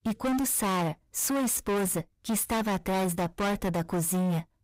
E quando Sara, sua esposa, que estava atrás da porta da cozinha,